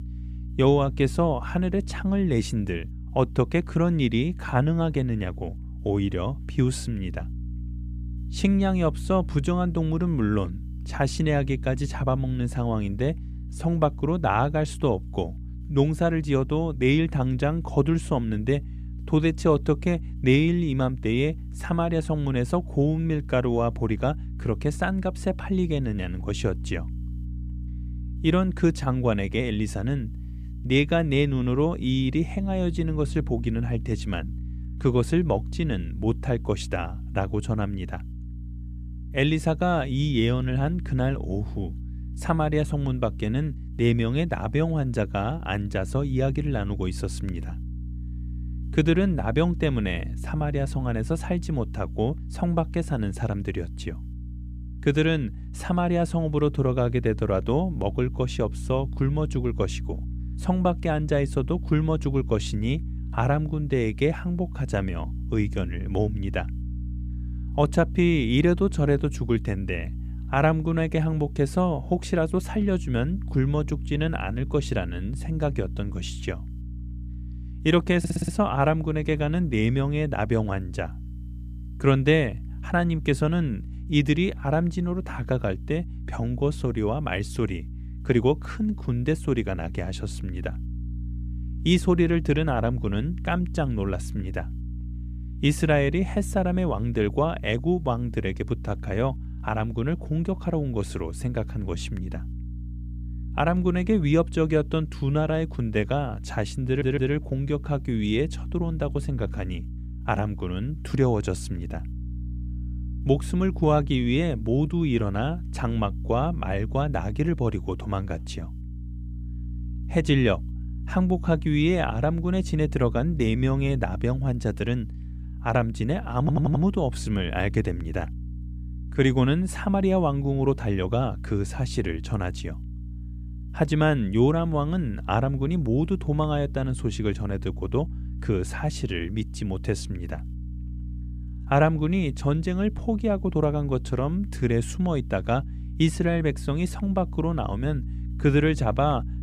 여호와께서 하늘의 창을 내신들 어떻게 그런 일이 가능하겠느냐고 오히려 비웃습니다. 식량이 없어 부정한 동물은 물론 자신의 아기까지 잡아먹는 상황인데 성 밖으로 나아갈 수도 없고. 농사를 지어도 내일 당장 거둘 수 없는데 도대체 어떻게 내일 이맘때에 사마리아 성문에서 고운 밀가루와 보리가 그렇게 싼 값에 팔리겠느냐는 것이었지요. 이런 그 장관에게 엘리사는 내가 내 눈으로 이 일이 행하여지는 것을 보기는 할 테지만 그것을 먹지는 못할 것이다 라고 전합니다. 엘리사가 이 예언을 한 그날 오후, 사마리아 성문 밖에는 4명의 나병 환자가 앉아서 이야기를 나누고 있었습니다. 그들은 나병 때문에 사마리아 성 안에서 살지 못하고 성 밖에 사는 사람들이었지요. 그들은 사마리아 성읍으로 돌아가게 되더라도 먹을 것이 없어 굶어 죽을 것이고 성 밖에 앉아 있어도 굶어 죽을 것이니 아람 군대에게 항복하자며 의견을 모읍니다. 어차피 이래도 저래도 죽을 텐데. 아람군에게 항복해서 혹시라도 살려주면 굶어 죽지는 않을 것이라는 생각이었던 것이죠. 이렇게 해서 아람군에게 가는 4명의 나병 환자. 그런데 하나님께서는 이들이 아람진으로 다가갈 때 병거 소리와 말소리, 그리고 큰 군대 소리가 나게 하셨습니다. 이 소리를 들은 아람군은 깜짝 놀랐습니다. 이스라엘이 햇사람의 왕들과 애국 왕들에게 부탁하여 아람군을 공격하러 온 것으로 생각한 것입니다. 아람군에게 위협적이었던 두 나라의 군대가 자신들을 공격하기 위해 쳐들어온다고 생각하니 아람군은 두려워졌습니다. 목숨을 구하기 위해 모두 일어나 장막과 말과 나귀를 버리고 도망갔지요. 해질녘 항복하기 위해 아람군의 진에 들어간 네 명의 나병 환자들은 아람진에 아무도 없음을 알게 됩니다. 그리고는 사마리아 왕궁으로 달려가 그 사실을 전하지요. 하지만 요람 왕은 아람군이 모두 도망하였다는 소식을 전해듣고도 그 사실을 믿지 못했습니다. 아람군이 전쟁을 포기하고 돌아간 것처럼 들에 숨어 있다가 이스라엘 백성이 성 밖으로 나오면 그들을 잡아